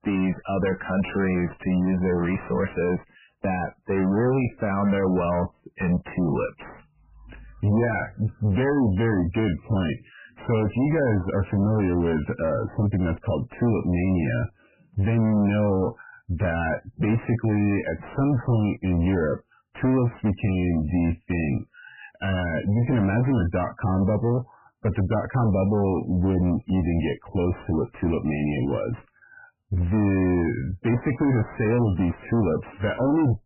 these other countries to use their resources that they really found their wealth and tulips yeah very very good point so if you guys are familiar with uh, something that's called tulip mania then you know that basically at some point in europe tulips became the thing uh you can imagine the dot-com bubble but the dot-com bubble wouldn't even get close to what tulip mania was the basically the sale of these tulips that only